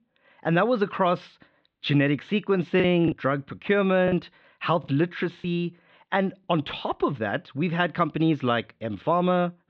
and that was across Genetic sequencing, drug procurement, health literacy, and on top of that, we've had companies like Empharma,